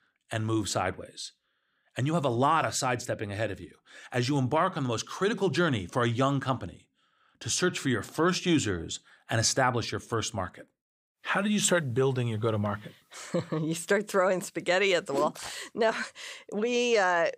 And move sideways, and you have a lot of sidestepping ahead of you as you embark on the most critical journey for a young company—to search for your first users and establish your first market. How did you start building your go-to-market? you start throwing spaghetti at the wall. No, we, uh,